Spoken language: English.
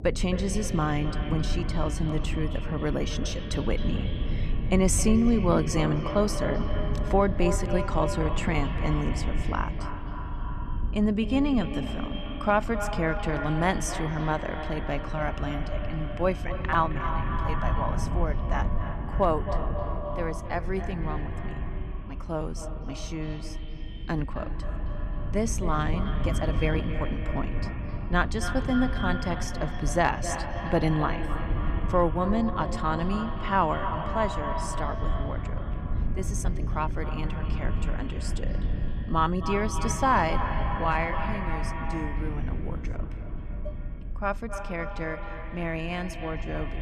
but changes his mind when she tells him the truth of her relationship to Whitney. In a scene we will examine closer, Ford basically calls her a tramp and leaves her flat in the beginning of the film crawford's character laments to her mother played by clara blandick and her boyfriend al manning played by wallace ford that quote there is everything wrong with me my clothes my shoes unquote this line gets at a very important point not just within the context of possessed but in life for a woman autonomy power and pleasure start with wardrobe this is something crawford and her character understood mommy dearest aside wire hangers do ruin a wardrobe crawford's character marianne's wardrobe